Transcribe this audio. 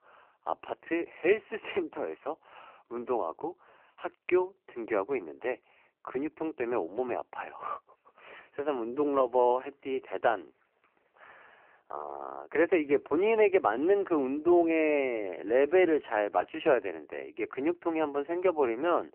아파트 헬스센터에서 운동하고 학교 등교하고 있는데 근육통 때문에 온몸이 아파요. 세상 운동러버 해띠 대단 아, 그래서 이게 본인에게 맞는 그 운동의 레벨을 잘 맞추셔야 되는데, 이게 근육통이 한번 생겨버리면